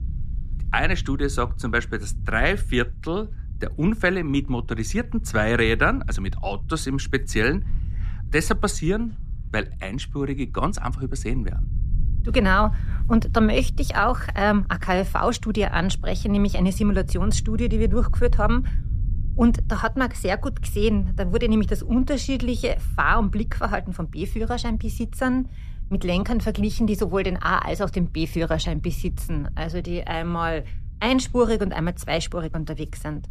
Eine Studie sagt zum Beispiel, dass drei Viertel der Unfälle mit motorisierten Zweirädern, also mit Autos im Speziellen, deshalb passieren, weil Einspurige ganz einfach übersehen werden. Du genau. Und da möchte ich auch ähm, eine studie ansprechen, nämlich eine Simulationsstudie, die wir durchgeführt haben. Und da hat man sehr gut gesehen. Da wurde nämlich das unterschiedliche Fahr- und Blickverhalten von B-Führerscheinbesitzern mit Lenkern verglichen, die sowohl den A als auch den B-Führerschein besitzen. Also die einmal einspurig und einmal zweispurig unterwegs sind.